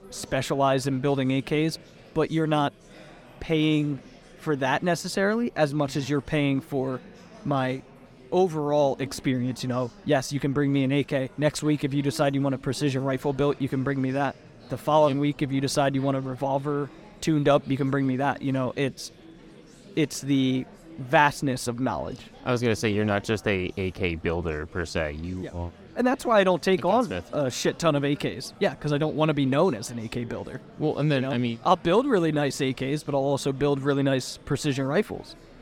specialize in building AKs but you're not paying for that necessarily as much as you're paying for my overall experience you know yes you can bring me an AK next week if you decide you want a precision rifle built you can bring me that the following week if you decide you want a revolver tuned up you can bring me that you know it's it's the vastness of knowledge. I was going to say you're not just a AK builder per se. You yeah. are And that's why I don't take on a shit ton of AKs. Yeah, cuz I don't want to be known as an AK builder. Well, and then you know? I mean I'll build really nice AKs, but I'll also build really nice precision rifles.